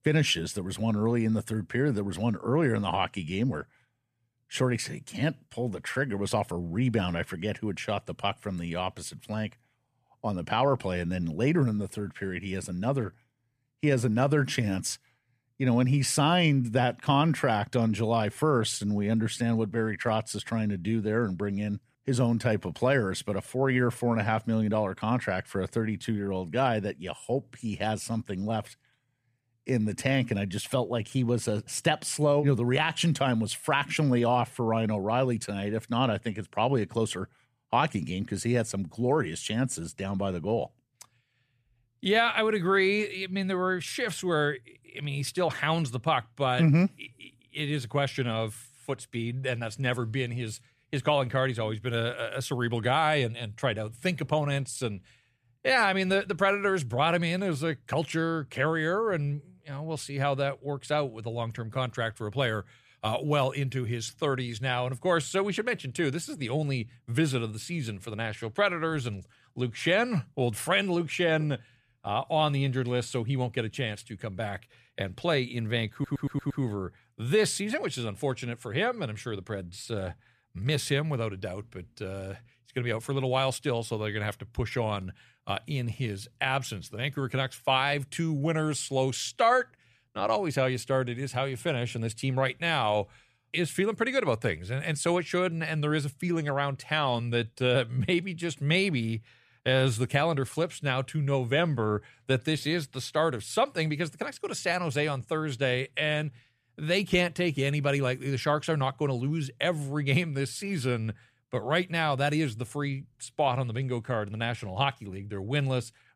finishes. There was one early in the third period. There was one earlier in the hockey game where Shorty said he can't pull the trigger. Was off a rebound. I forget who had shot the puck from the opposite flank on the power play. And then later in the third period, he has another. He has another chance. You know, when he signed that contract on July first, and we understand what Barry Trotz is trying to do there and bring in his own type of players. But a four-year, four and a half million dollar contract for a thirty-two year old guy—that you hope he has something left in the tank and I just felt like he was a step slow. You know, the reaction time was fractionally off for Ryan O'Reilly tonight. If not, I think it's probably a closer hockey game because he had some glorious chances down by the goal. Yeah, I would agree. I mean, there were shifts where, I mean, he still hounds the puck, but mm-hmm. it is a question of foot speed and that's never been his, his calling card. He's always been a, a cerebral guy and, and tried to think opponents. And yeah, I mean the, the predators brought him in as a culture carrier and you know, we'll see how that works out with a long term contract for a player uh, well into his 30s now. And of course, so we should mention too, this is the only visit of the season for the Nashville Predators and Luke Shen, old friend Luke Shen, uh, on the injured list. So he won't get a chance to come back and play in Vancouver this season, which is unfortunate for him. And I'm sure the Preds uh, miss him without a doubt. But uh, he's going to be out for a little while still. So they're going to have to push on uh, in his absence. The Vancouver Canucks, 5 2 winners, slow start. Not always how you start; it is how you finish. And this team right now is feeling pretty good about things, and, and so it should. And, and there is a feeling around town that uh, maybe, just maybe, as the calendar flips now to November, that this is the start of something. Because the Canucks go to San Jose on Thursday, and they can't take anybody. Like the Sharks are not going to lose every game this season, but right now, that is the free spot on the bingo card in the National Hockey League. They're winless.